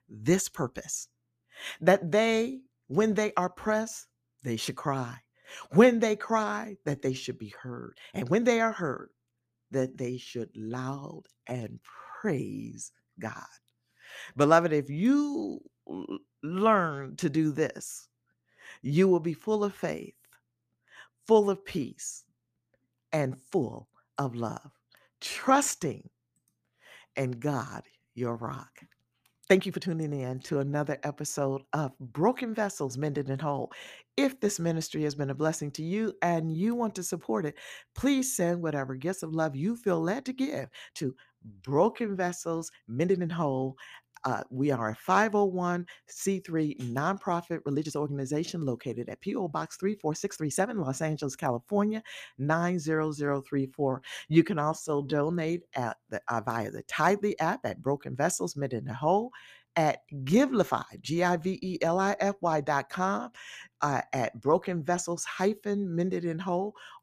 this purpose that they when they are pressed they should cry. When they cry, that they should be heard. And when they are heard, that they should loud and praise God. Beloved, if you l- learn to do this, you will be full of faith, full of peace, and full of love, trusting in God, your rock. Thank you for tuning in to another episode of Broken Vessels Mended and Whole. If this ministry has been a blessing to you and you want to support it, please send whatever gifts of love you feel led to give to Broken Vessels Mended and Whole. Uh, we are a five hundred one c three nonprofit religious organization located at P O Box three four six three seven Los Angeles California nine zero zero three four You can also donate at the, uh, via the tidy app at Broken Vessels Mended In the Hole at GiveLify, g i v e l i f y dot com uh, at Broken Vessels hyphen Mended In Whole